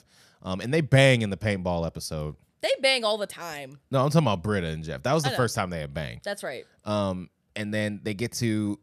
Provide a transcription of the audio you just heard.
um and they bang in the paintball episode they bang all the time. No, I'm talking about Britta and Jeff. That was I the know. first time they had banged. That's right. Um, and then they get to